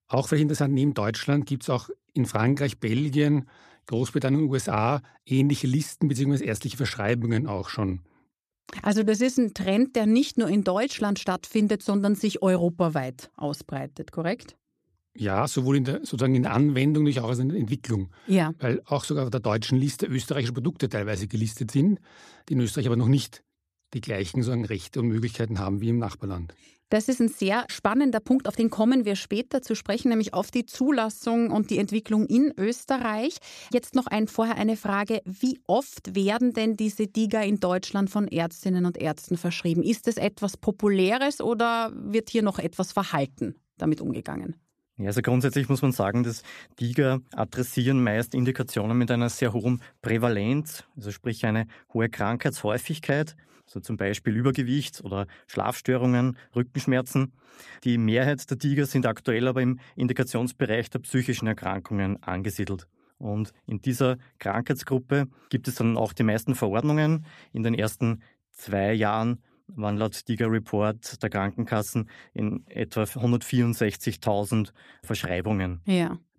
Auch vielleicht interessant, neben Deutschland gibt es auch in Frankreich, Belgien, Großbritannien und USA ähnliche Listen bzw. ärztliche Verschreibungen auch schon. Also das ist ein Trend, der nicht nur in Deutschland stattfindet, sondern sich europaweit ausbreitet, korrekt? Ja, sowohl in der, sozusagen in der Anwendung, als auch in der Entwicklung. Ja. Weil auch sogar auf der deutschen Liste österreichische Produkte teilweise gelistet sind, die in Österreich aber noch nicht die gleichen Rechte und Möglichkeiten haben wie im Nachbarland. Das ist ein sehr spannender Punkt, auf den kommen wir später zu sprechen, nämlich auf die Zulassung und die Entwicklung in Österreich. Jetzt noch ein, vorher eine Frage: Wie oft werden denn diese DIGA in Deutschland von Ärztinnen und Ärzten verschrieben? Ist es etwas Populäres oder wird hier noch etwas verhalten damit umgegangen? Ja, also grundsätzlich muss man sagen, dass TIGER adressieren meist Indikationen mit einer sehr hohen Prävalenz, also sprich eine hohe Krankheitshäufigkeit, so zum Beispiel Übergewicht oder Schlafstörungen, Rückenschmerzen. Die Mehrheit der TIGER sind aktuell aber im Indikationsbereich der psychischen Erkrankungen angesiedelt und in dieser Krankheitsgruppe gibt es dann auch die meisten Verordnungen in den ersten zwei Jahren. Waren laut DIGA-Report der Krankenkassen in etwa 164.000 Verschreibungen. Ja.